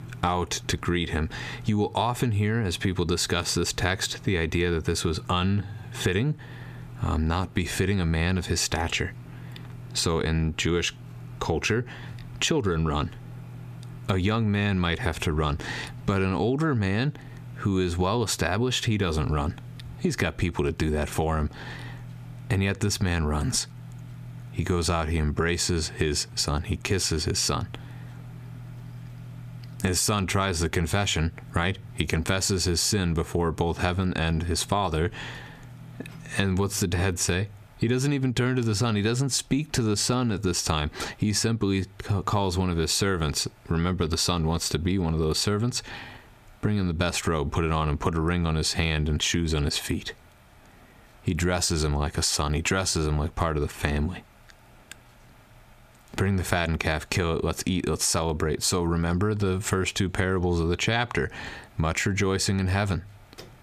out to greet him. You will often hear, as people discuss this text, the idea that this was unfitting, um, not befitting a man of his stature. So in Jewish culture, children run. A young man might have to run, but an older man who is well established, he doesn't run. He's got people to do that for him. And yet this man runs he goes out he embraces his son he kisses his son his son tries the confession right he confesses his sin before both heaven and his father and what's the dad say he doesn't even turn to the son he doesn't speak to the son at this time he simply calls one of his servants remember the son wants to be one of those servants bring him the best robe put it on and put a ring on his hand and shoes on his feet he dresses him like a son he dresses him like part of the family Bring the fattened calf, kill it, let's eat, let's celebrate. So remember the first two parables of the chapter. Much rejoicing in heaven.